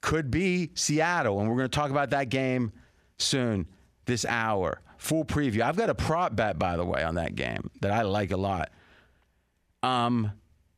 Could be Seattle, and we're going to talk about that game soon this hour. Full preview. I've got a prop bet, by the way, on that game that I like a lot. Um,